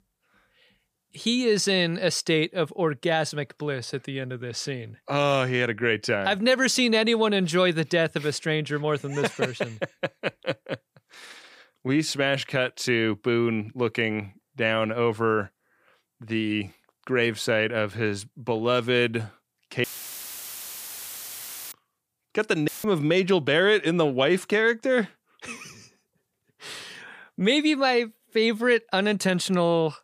he is in a state of orgasmic bliss at the end of this scene oh he had a great time i've never seen anyone enjoy the death of a stranger more than this person we smash cut to Boone looking down over the gravesite of his beloved Caitlin Got the name of Major Barrett in the wife character? Maybe my favorite unintentional